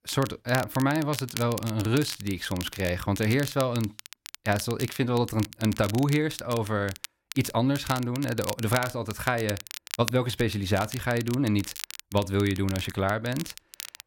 soort... Ja, voor mij was het wel een rust die ik soms kreeg. Want er heerst wel een... Ja, wel, ik vind wel dat er een, een taboe heerst over iets anders gaan doen. De, de vraag is altijd, ga je... Wat welke specialisatie ga je doen en niet wat wil je doen als je klaar bent.